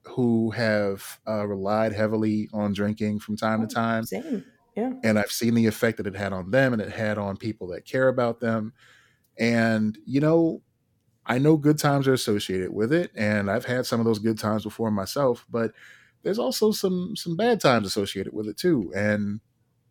who have uh, relied heavily on drinking from time oh, to time. same yeah. and i've seen the effect that it had on them and it had on people that care about them and you know i know good times are associated with it and i've had some of those good times before myself but there's also some some bad times associated with it too and